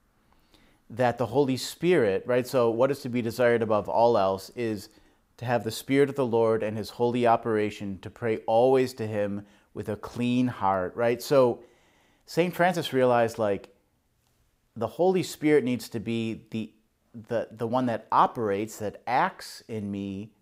that the holy spirit right so what is to be desired above all else is to have the spirit of the lord and his holy operation to pray always to him with a clean heart right so st francis realized like the holy spirit needs to be the the, the one that operates that acts in me